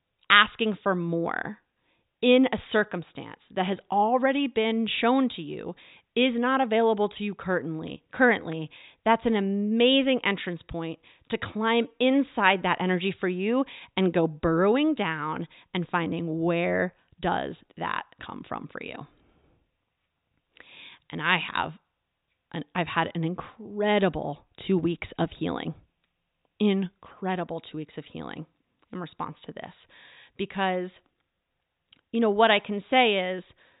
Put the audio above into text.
asking for more in a circumstance that has already been shown to you is not available to you currently. Currently, that's an amazing entrance point to climb inside that energy for you and go burrowing down and finding where does that come from for you. And I have, and I've had an incredible two weeks of healing, incredible two weeks of healing in response to this, because, you know, what I can say is.